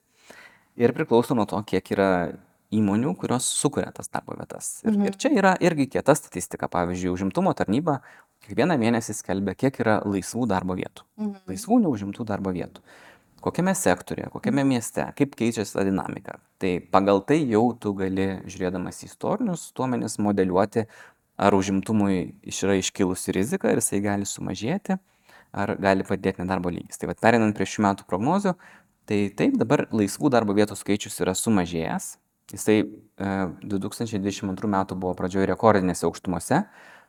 Ir priklauso nuo to, kiek yra... Įmonių, kurios sukuria tas darbo vietas. Mhm. Ir čia yra irgi kieta statistika. Pavyzdžiui, užimtumo tarnyba kiekvieną mėnesį skelbia, kiek yra laisvų darbo vietų. Mhm. Laisvų, neužimtų darbo vietų. Kokiame sektoriu, kokiame mhm. mieste, kaip keičiasi ta dinamika. Tai pagal tai jau tu gali, žiūrėdamas į istorinius duomenis, modeliuoti, ar užimtumui iš iškilusi rizika ir jisai gali sumažėti, ar gali padėti nedarbo lygis. Tai va, perinant prie šių metų prognozių, tai taip dabar laisvų darbo vietų skaičius yra sumažėjęs. Jisai 2022 m. buvo pradžioje rekordinėse aukštumose,